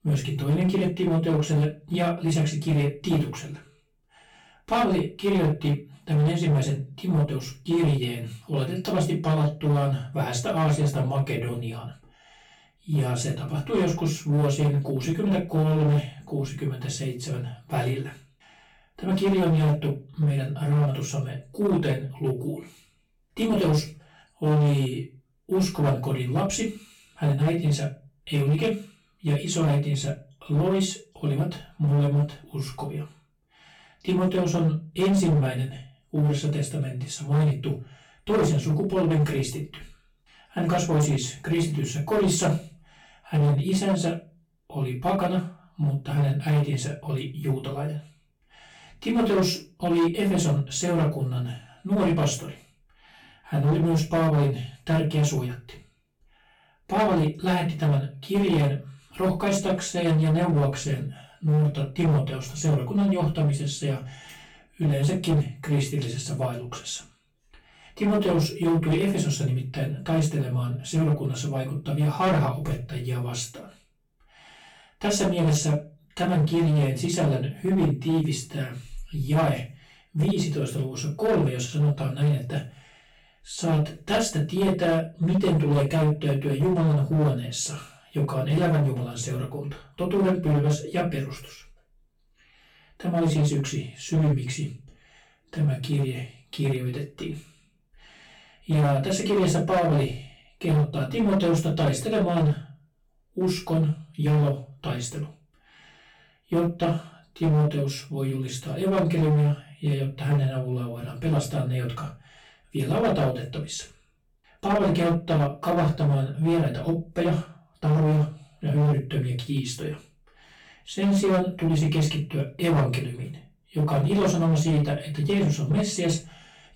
myöskin toinen kirje Timoteukselle ja lisäksi kirje Tiitukselle. Paavali kirjoitti tämän ensimmäisen Timoteus-kirjeen oletettavasti palattuaan vähästä Aasiasta Makedoniaan. Ja se tapahtui joskus vuosien 63-67 välillä. Tämä kirja on jaettu meidän raamatussamme kuuteen lukuun. Timoteus oli uskovan kodin lapsi. Hänen äitinsä Eunike ja isoäitinsä Lois olivat molemmat uskovia. Timoteus on ensimmäinen Uudessa testamentissa mainittu toisen sukupolven kristitty. Hän kasvoi siis kristityssä kodissa. Hänen isänsä oli pakana, mutta hänen äitinsä oli juutalainen. Timoteus oli Efeson seurakunnan nuori pastori. Hän oli myös Paavalin tärkeä suojatti. Paavali lähetti tämän kirjeen rohkaistakseen ja neuvoakseen nuorta Timoteusta seurakunnan johtamisessa ja yleensäkin kristillisessä vaelluksessa. Timoteus joutui Efesossa nimittäin taistelemaan seurakunnassa vaikuttavia harhaopettajia vastaan. Tässä mielessä tämän kirjeen sisällön hyvin tiivistää jae 15. luvussa 3, jossa sanotaan näin, että saat tästä tietää, miten tulee käyttäytyä Jumalan huoneessa, joka on elävän Jumalan seurakunta, totuuden pylväs ja perustus. Tämä oli siis yksi syy, miksi tämä kirje kirjoitettiin. Ja tässä kirjeessä Paavali kehottaa Timoteusta taistelemaan uskon jalo taistelu, jotta Timoteus voi julistaa evankeliumia ja jotta hänen avullaan voidaan pelastaa ne, jotka vielä ovat autettavissa. Paavali kehottaa kavahtamaan vieraita oppeja, taruja ja hyödyttömiä kiistoja. Sen sijaan tulisi keskittyä evankeliumiin, joka on ilosanoma siitä, että Jeesus on Messias